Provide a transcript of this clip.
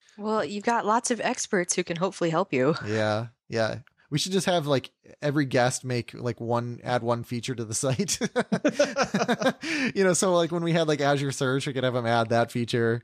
well, you've got lots of experts who can hopefully help you. Yeah, yeah. We should just have like every guest make like one add one feature to the site, you know. So like when we had like Azure Search, we could have them add that feature,